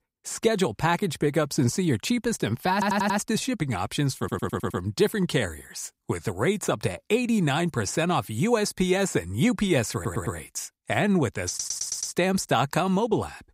Schedule package pickups and see your cheapest and fastest shipping options from different carriers. With rates up to 89% off USPS and UPS rates. And with the Stamps.com mobile app,